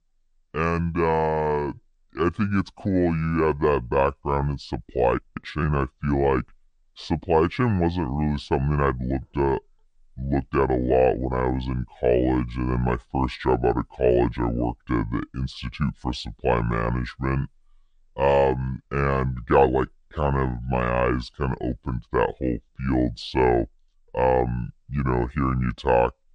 and uh, i think it's cool you have that background in supply chain i feel like supply chain wasn't really something i'd looked at looked at a lot when i was in college and then my first job out of college i worked at the institute for supply management um, and got like kind of my eyes kind of opened to that whole field so um, you know hearing you talk